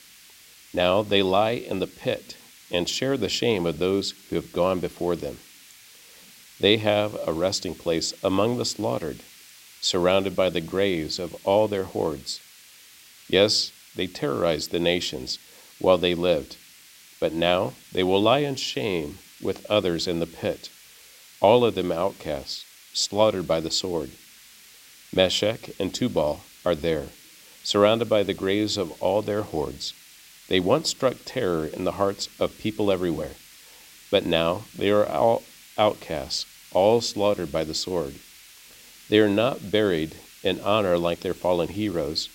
now they lie in the pit and share the shame of those who have gone before them they have a resting place among the slaughtered surrounded by the graves of all their hordes yes they terrorized the nations while they lived, but now they will lie in shame with others in the pit, all of them outcasts, slaughtered by the sword. Meshech and Tubal are there, surrounded by the graves of all their hordes. They once struck terror in the hearts of people everywhere, but now they are all outcasts, all slaughtered by the sword. They are not buried in honor like their fallen heroes,